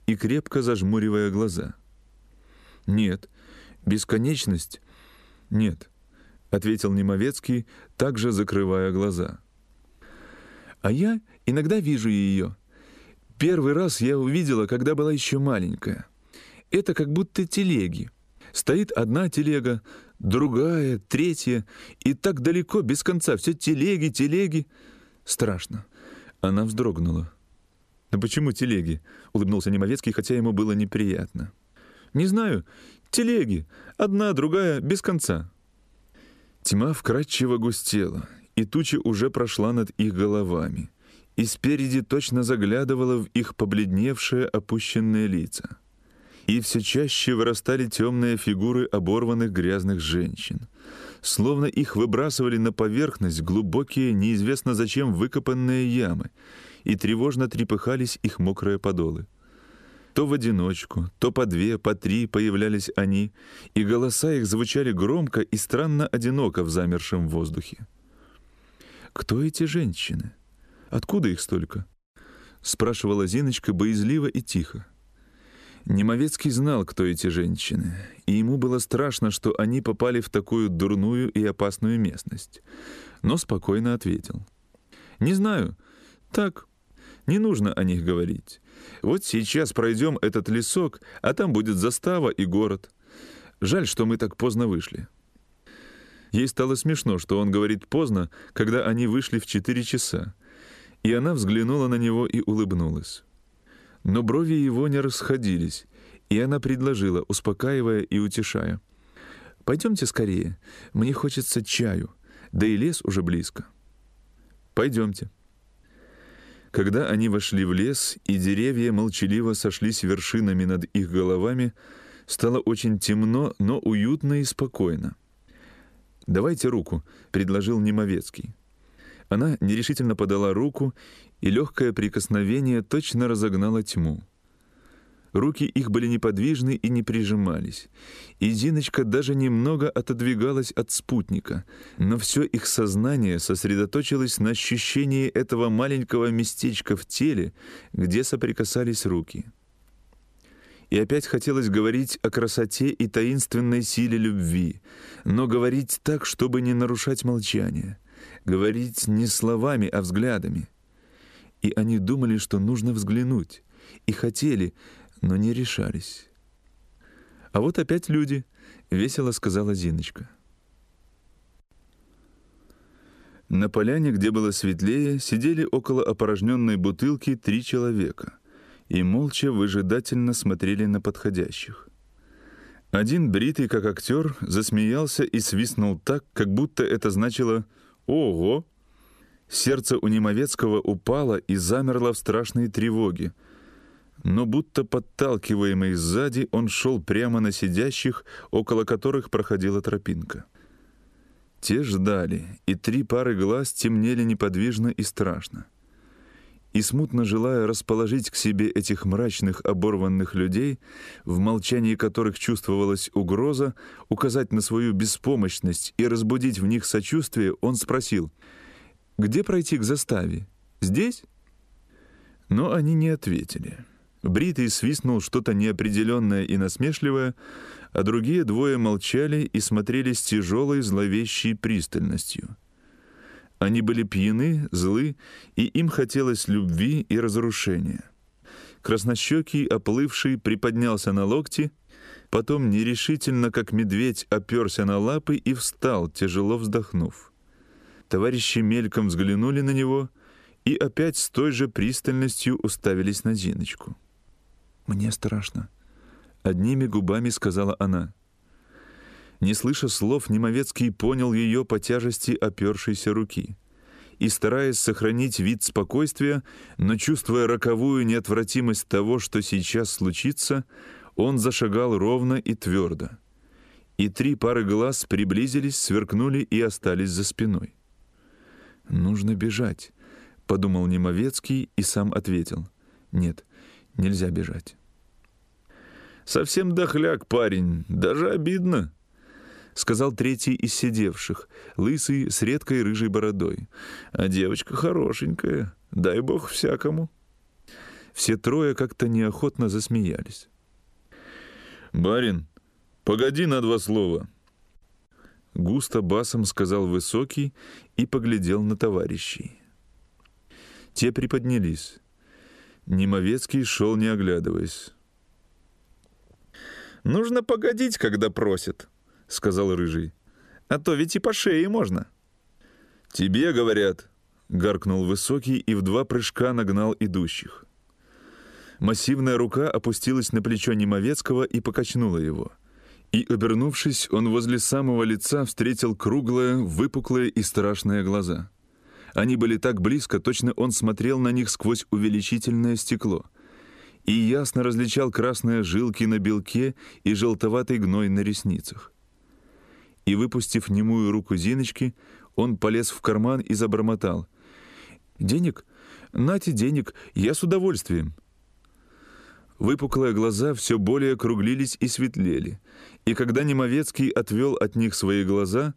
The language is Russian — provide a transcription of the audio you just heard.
и крепко зажмуривая глаза. «Нет, бесконечность «Нет», — ответил Немовецкий, также закрывая глаза. «А я иногда вижу ее. Первый раз я увидела, когда была еще маленькая. Это как будто телеги. Стоит одна телега, другая, третья, и так далеко, без конца, все телеги, телеги. Страшно». Она вздрогнула. «Но «Да почему телеги?» — улыбнулся Немовецкий, хотя ему было неприятно. «Не знаю. Телеги», Одна, другая, без конца. Тьма вкрадчиво густела, и туча уже прошла над их головами, и спереди точно заглядывала в их побледневшие опущенные лица. И все чаще вырастали темные фигуры оборванных грязных женщин, словно их выбрасывали на поверхность глубокие, неизвестно зачем, выкопанные ямы, и тревожно трепыхались их мокрые подолы. То в одиночку, то по две, по три появлялись они, и голоса их звучали громко и странно одиноко в замершем воздухе. «Кто эти женщины? Откуда их столько?» — спрашивала Зиночка боязливо и тихо. Немовецкий знал, кто эти женщины, и ему было страшно, что они попали в такую дурную и опасную местность. Но спокойно ответил. «Не знаю. Так. Не нужно о них говорить». Вот сейчас пройдем этот лесок, а там будет застава и город. Жаль, что мы так поздно вышли». Ей стало смешно, что он говорит поздно, когда они вышли в четыре часа. И она взглянула на него и улыбнулась. Но брови его не расходились, и она предложила, успокаивая и утешая. «Пойдемте скорее, мне хочется чаю, да и лес уже близко». «Пойдемте», когда они вошли в лес и деревья молчаливо сошлись вершинами над их головами, стало очень темно, но уютно и спокойно. Давайте руку, предложил Немовецкий. Она нерешительно подала руку, и легкое прикосновение точно разогнало тьму. Руки их были неподвижны и не прижимались и Зиночка даже немного отодвигалась от спутника, но все их сознание сосредоточилось на ощущении этого маленького местечка в теле, где соприкасались руки. И опять хотелось говорить о красоте и таинственной силе любви, но говорить так, чтобы не нарушать молчание, говорить не словами, а взглядами. И они думали, что нужно взглянуть, и хотели, но не решались. А вот опять люди –— весело сказала Зиночка. На поляне, где было светлее, сидели около опорожненной бутылки три человека и молча выжидательно смотрели на подходящих. Один бритый, как актер, засмеялся и свистнул так, как будто это значило «Ого!». Сердце у Немовецкого упало и замерло в страшной тревоге, но будто подталкиваемый сзади, он шел прямо на сидящих, около которых проходила тропинка. Те ждали, и три пары глаз темнели неподвижно и страшно. И смутно желая расположить к себе этих мрачных, оборванных людей, в молчании которых чувствовалась угроза, указать на свою беспомощность и разбудить в них сочувствие, он спросил, где пройти к заставе? Здесь? Но они не ответили. Бритый свистнул что-то неопределенное и насмешливое, а другие двое молчали и смотрели с тяжелой зловещей пристальностью. Они были пьяны, злы, и им хотелось любви и разрушения. Краснощекий, оплывший, приподнялся на локти, потом нерешительно, как медведь, оперся на лапы и встал, тяжело вздохнув. Товарищи мельком взглянули на него и опять с той же пристальностью уставились на Зиночку. «Мне страшно», — одними губами сказала она. Не слыша слов, Немовецкий понял ее по тяжести опершейся руки. И, стараясь сохранить вид спокойствия, но чувствуя роковую неотвратимость того, что сейчас случится, он зашагал ровно и твердо. И три пары глаз приблизились, сверкнули и остались за спиной. «Нужно бежать», — подумал Немовецкий и сам ответил. «Нет, нельзя бежать» совсем дохляк парень, даже обидно, — сказал третий из сидевших, лысый с редкой рыжей бородой. — А девочка хорошенькая, дай бог всякому. Все трое как-то неохотно засмеялись. — Барин, погоди на два слова. Густо басом сказал высокий и поглядел на товарищей. Те приподнялись. Немовецкий шел, не оглядываясь. Нужно погодить, когда просят, сказал рыжий. А то ведь и по шее можно. Тебе говорят, гаркнул высокий и в два прыжка нагнал идущих. Массивная рука опустилась на плечо немовецкого и покачнула его. И обернувшись, он возле самого лица встретил круглые, выпуклые и страшные глаза. Они были так близко, точно он смотрел на них сквозь увеличительное стекло. И ясно различал красные жилки на белке и желтоватый гной на ресницах. И, выпустив немую руку зиночки, он полез в карман и забормотал: Денег, Нати денег, я с удовольствием. Выпуклые глаза все более круглились и светлели, и когда Немовецкий отвел от них свои глаза,